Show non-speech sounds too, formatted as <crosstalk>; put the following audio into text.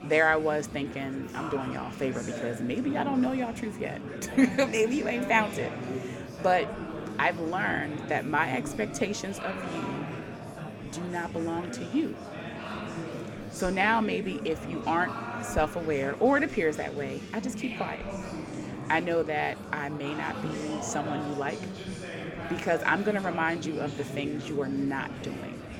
there i was thinking i'm doing y'all a favor because maybe i don't know y'all truth yet <laughs> maybe you ain't found it but i've learned that my expectations of you. Do not belong to you. So now, maybe if you aren't self aware or it appears that way, I just keep quiet. I know that I may not be someone you like because I'm going to remind you of the things you are not doing